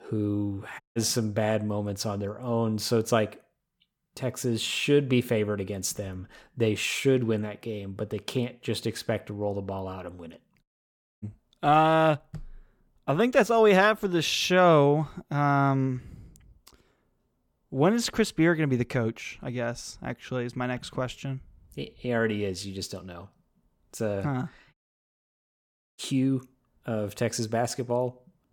who has some bad moments on their own so it's like texas should be favored against them they should win that game but they can't just expect to roll the ball out and win it then uh I think that's all we have for the show. Um, when is Chris Beer going to be the coach? I guess, actually, is my next question. He, he already is. You just don't know. It's a, huh. Q of Texas basketball.